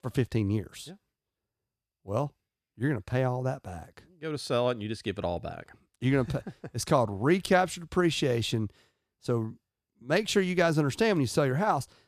for 15 years yeah. well you're going to pay all that back you go to sell it and you just give it all back you're going to it's called recaptured depreciation. so make sure you guys understand when you sell your house